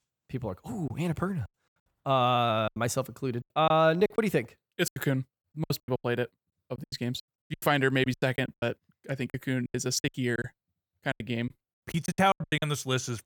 People are like, oh, Annapurna, uh, myself included. Uh Nick, what do you think? It's Cocoon. Most people played it of these games. Viewfinder, maybe second, but I think Cocoon is a stickier kind of game. Pizza Tower being on this list is